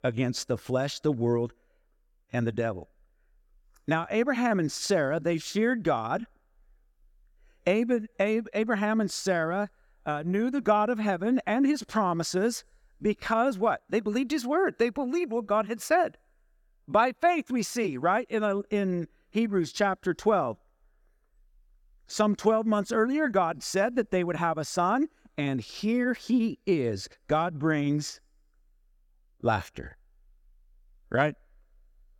against the flesh the world and the devil now abraham and sarah they feared god Ab- Ab- abraham and sarah uh, knew the God of heaven and his promises because what? They believed his word. They believed what God had said. By faith, we see, right, in, a, in Hebrews chapter 12. Some 12 months earlier, God said that they would have a son, and here he is. God brings laughter, right?